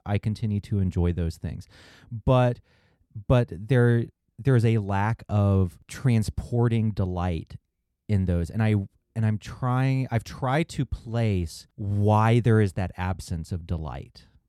i continue to enjoy those things but but there there is a lack of transporting delight in those and i and i'm trying i've tried to place why there is that absence of delight